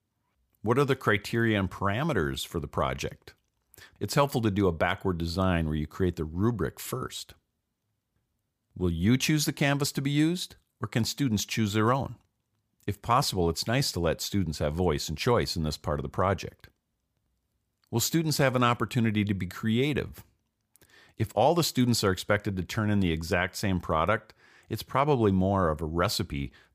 What are the criteria and parameters for the project? It's helpful to do a backward design where you create the rubric first. Will you choose the canvas to be used? Or can students choose their own? If possible, it's nice to let students have voice and choice in this part of the project. Will students have an opportunity to be creative? If all the students are expected to turn in the exact same product, it's probably more of a recipe